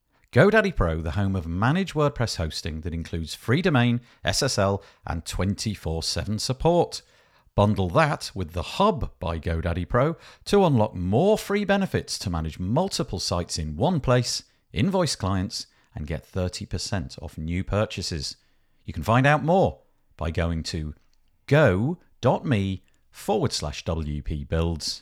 GoDaddy Pro, the home of managed WordPress hosting that includes free domain, SSL and 24/7 support. Bundle that with the Hub by GoDaddy Pro to unlock more free benefits to manage multiple sites in one place, invoice clients and get 30% off new purchases. You can find out more by going to go.me Forward slash WP builds,